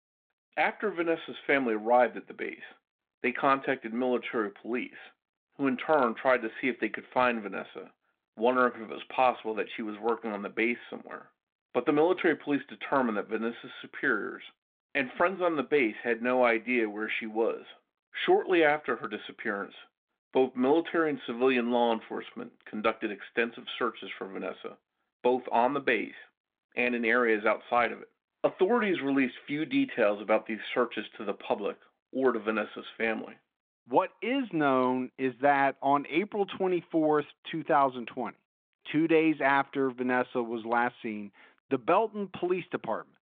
After Vanessa's family arrived at the base, they contacted military police, who in turn tried to see if they could find Vanessa, wondering if it was possible that she was working on the base somewhere. But the military police determined that Vanessa's superiors and friends on the base had no idea where she was. Shortly after her disappearance, both military and civilian law enforcement conducted extensive searches for Vanessa, both on the base and in areas outside of it. Authorities released few details about these searches to the public. Or to Vanessa's family. What is known is that on April 24th, 2020, two days after Vanessa was last seen, the Belton Police